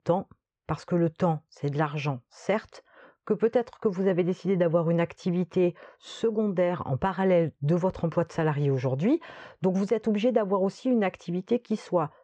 temps, parce que le temps c'est de l'argent, certes. Que peut-être que vous avez décidé d'avoir une activité secondaire en parallèle de votre emploi de salarié aujourd'hui donc vous êtes obligé d'avoir aussi une activité qui soit